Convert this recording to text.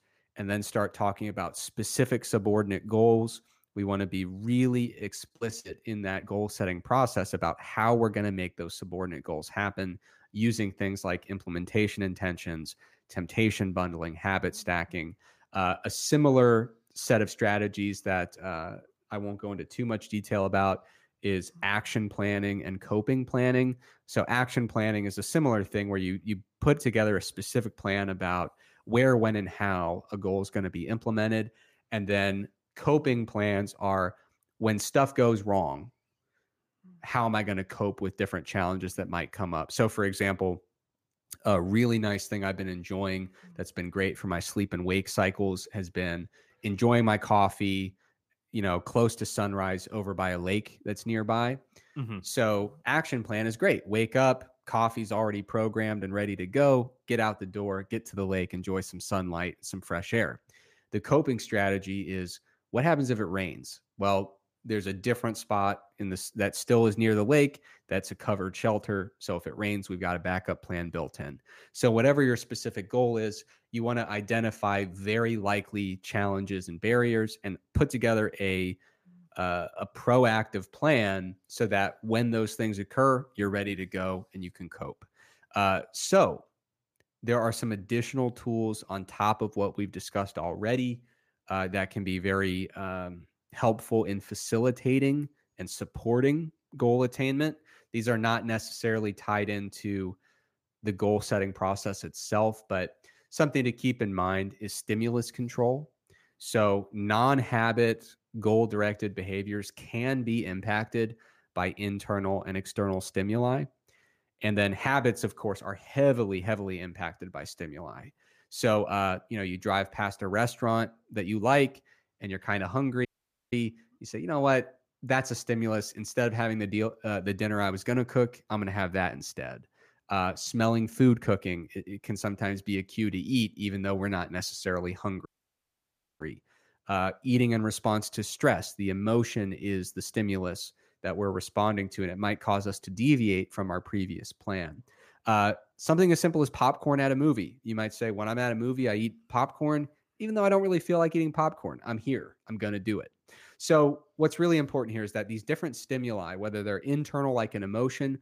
and then start talking about specific subordinate goals. We want to be really explicit in that goal setting process about how we're going to make those subordinate goals happen using things like implementation intentions temptation bundling, habit stacking. Uh, a similar set of strategies that uh, I won't go into too much detail about is action planning and coping planning. So action planning is a similar thing where you you put together a specific plan about where, when and how a goal is going to be implemented. And then coping plans are when stuff goes wrong, how am I going to cope with different challenges that might come up. So for example, a really nice thing I've been enjoying that's been great for my sleep and wake cycles has been enjoying my coffee, you know, close to sunrise over by a lake that's nearby. Mm-hmm. So, action plan is great. Wake up, coffee's already programmed and ready to go. Get out the door, get to the lake, enjoy some sunlight, some fresh air. The coping strategy is what happens if it rains? Well, there's a different spot. In this, that still is near the lake that's a covered shelter so if it rains we've got a backup plan built in so whatever your specific goal is you want to identify very likely challenges and barriers and put together a, uh, a proactive plan so that when those things occur you're ready to go and you can cope uh, so there are some additional tools on top of what we've discussed already uh, that can be very um, helpful in facilitating and supporting goal attainment these are not necessarily tied into the goal setting process itself but something to keep in mind is stimulus control so non habit goal directed behaviors can be impacted by internal and external stimuli and then habits of course are heavily heavily impacted by stimuli so uh, you know you drive past a restaurant that you like and you're kind of hungry you say you know what that's a stimulus. Instead of having the deal, uh, the dinner I was going to cook, I'm going to have that instead. Uh, smelling food cooking it, it can sometimes be a cue to eat, even though we're not necessarily hungry. Uh, eating in response to stress, the emotion is the stimulus that we're responding to, and it might cause us to deviate from our previous plan. Uh, something as simple as popcorn at a movie. You might say, when I'm at a movie, I eat popcorn, even though I don't really feel like eating popcorn. I'm here. I'm going to do it. So, what's really important here is that these different stimuli, whether they're internal like an emotion